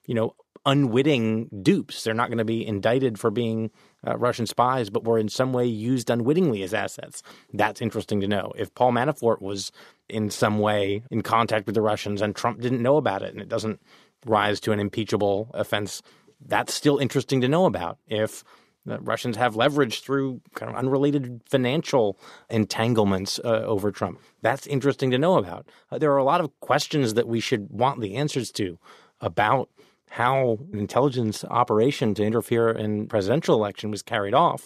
you know, unwitting dupes, they're not going to be indicted for being uh, Russian spies, but were in some way used unwittingly as assets. That's interesting to know. If Paul Manafort was in some way in contact with the russians and trump didn't know about it and it doesn't rise to an impeachable offense that's still interesting to know about if the russians have leverage through kind of unrelated financial entanglements uh, over trump that's interesting to know about uh, there are a lot of questions that we should want the answers to about how an intelligence operation to interfere in presidential election was carried off